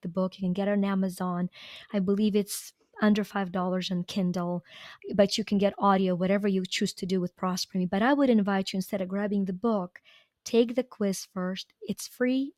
the book. You can get it on Amazon. I believe it's under $5 on Kindle, but you can get audio, whatever you choose to do with Prosper Me. But I would invite you, instead of grabbing the book, take the quiz first. It's free